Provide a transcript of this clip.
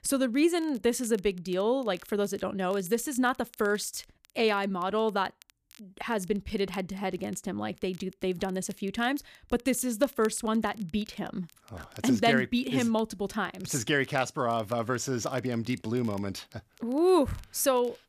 So the reason this is a big deal, like for those that don't know, is this is not the first AI model that has been pitted head to head against him. Like they do, they've done this a few times, but this is the first one that beat him oh, that and then Gary, beat is, him multiple times. This is Gary Kasparov versus IBM Deep Blue moment. Ooh, so